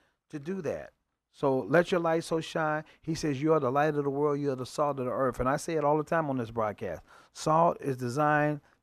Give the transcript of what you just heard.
to do that so let your light so shine he says you are the light of the world you are the salt of the earth and i say it all the time on this broadcast salt is designed